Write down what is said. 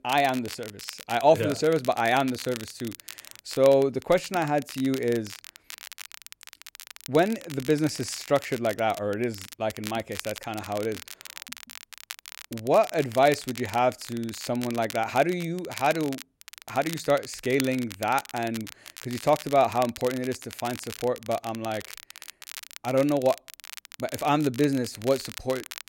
I am the service. I offer yeah. the service, but I am the service too. So, the question I had to you is: When the business is structured like that, or it is like in my case, that's kind of how it is what advice would you have to someone like that how do you how do how do you start scaling that and cuz you talked about how important it is to find support but i'm like i don't know what but if i'm the business what support